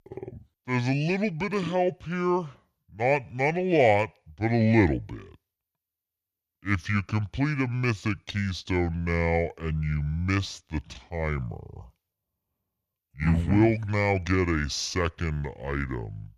Um, there's a little bit of help here not not a lot but a little bit if you complete a mythic keystone now and you miss the timer you mm-hmm. will now get a second item